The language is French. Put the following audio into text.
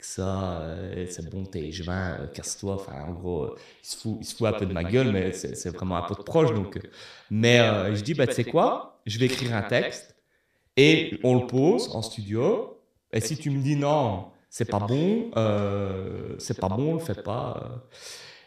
ça? Euh, c'est bon, t'es, je viens euh, casse-toi. Enfin, en gros, euh, il, se fout, il se fout un peu de ma gueule, mais c'est, c'est vraiment un pote proche. donc Mais euh, je dis, Bah, tu sais quoi? Je vais écrire un texte, et on le pose en studio, et si tu me dis non, c'est pas bon euh, c'est pas bon on le fait pas euh.